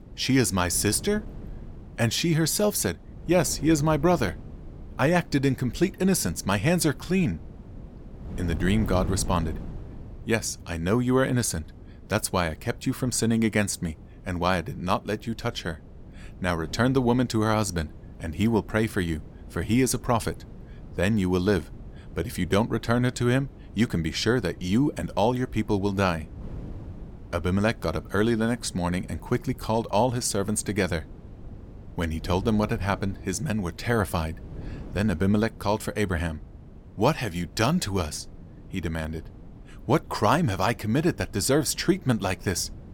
She is my sister? And she herself said, Yes, he is my brother. I acted in complete innocence, my hands are clean. In the dream God responded, Yes, I know you are innocent. That's why I kept you from sinning against me, and why I did not let you touch her. Now return the woman to her husband, and he will pray for you, for he is a prophet. Then you will live. But if you don't return her to him, you can be sure that you and all your people will die. Abimelech got up early the next morning and quickly called all his servants together. When he told them what had happened, his men were terrified. Then Abimelech called for Abraham. What have you done to us? he demanded. What crime have I committed that deserves treatment like this,